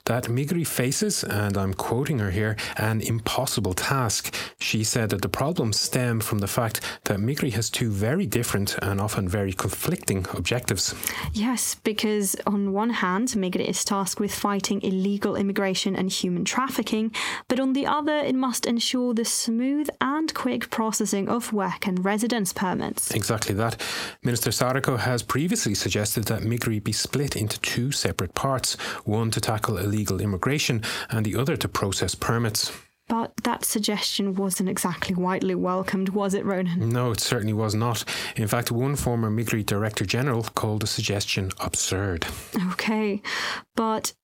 That Migri faces, and I'm quoting her here, an impossible task. She said that the problems stem from the fact that Migri has two very different and often very conflicting objectives. Yes, because on one hand, Migri is tasked with fighting illegal immigration and human trafficking, but on the other, it must ensure the smooth and quick processing of work and residence permits. Exactly that. Minister Sariko has previously suggested that Migri be split into two separate parts, one to tackle illegal immigration and the other to process permits. But that suggestion wasn't exactly widely welcomed, was it, Ronan? No, it certainly was not. In fact, one former Migri Director General called the suggestion absurd. OK. But